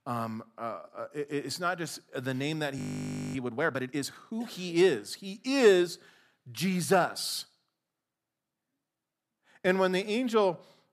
um, uh, it's not just the name that he would wear, but it is who he is. He is Jesus. And when the angel.